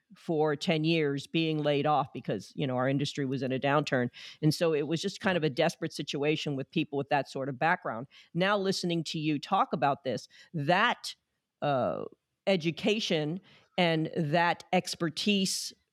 for 10 years being laid off because you know our industry was in a downturn and so it was just kind of a desperate situation with people with that sort of background now listening to you talk about this that uh, education and that expertise